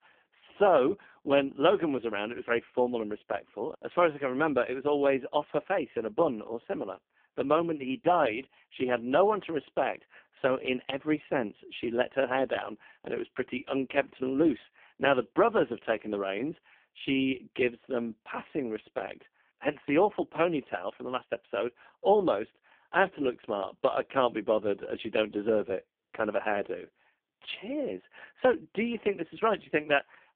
So when Logan was around, it was very formal and respectful. As far as I can remember, it was always off her face in a bun or similar. The moment he died, she had no one to respect. So, in every sense, she let her hair down and it was pretty unkempt and loose. Now, the brothers have taken the reins. She gives them passing respect, hence the awful ponytail from the last episode. Almost, I have to look smart, but I can't be bothered as you don't deserve it kind of a hairdo. Cheers. So, do you think this is right? Do you think that